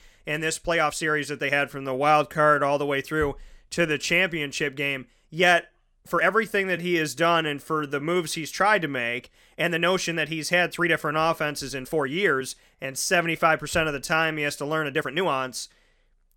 in this playoff series that they had from the wild card all the way through to the championship game. Yet, for everything that he has done and for the moves he's tried to make, and the notion that he's had three different offenses in four years, and 75% of the time he has to learn a different nuance,